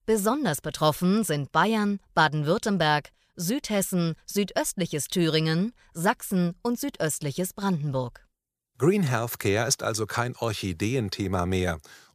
Besonders betroffen sind Bayern, Baden Württemberg, Südhessen, Südöstliches Thüringen, Sachsen und Südöstliches Brandenburg. Green Healthcare ist also kein Orchideenthema mehr